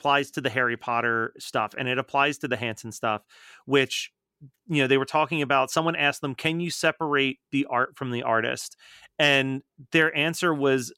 to the Harry Potter stuff and it applies to the Hanson stuff, which, you know, they were talking about someone asked them, can you separate the art from the artist? And their answer was,